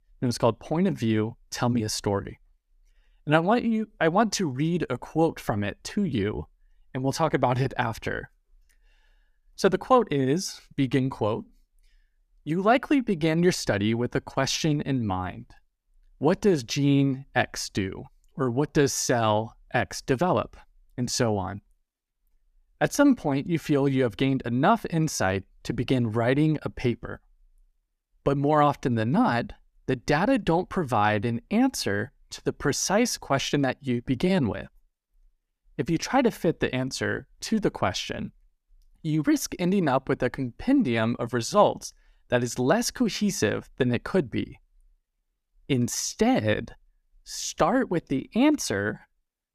It was called Point of View Tell Me a Story. And I want you I want to read a quote from it to you and we'll talk about it after. So the quote is, begin quote you likely began your study with a question in mind. What does gene X do? Or what does cell X develop? And so on. At some point, you feel you have gained enough insight to begin writing a paper. But more often than not, the data don't provide an answer to the precise question that you began with. If you try to fit the answer to the question, you risk ending up with a compendium of results that is less cohesive than it could be instead start with the answer